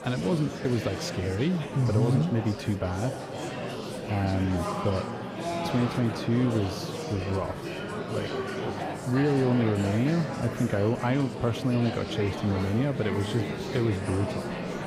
and it wasn't it was like scary, mm-hmm. but it wasn't maybe too bad um but twenty twenty two was was rough like really only Romania i think i i personally only got chased in Romania, but it was just it was brutal